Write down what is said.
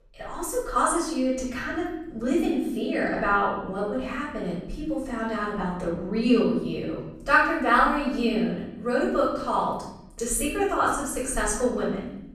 It also causes you to kind of live in fear about what would happen if people found out about the real you. Dr. Valerie Yoon wrote a book called The Secret Thoughts of Successful Women.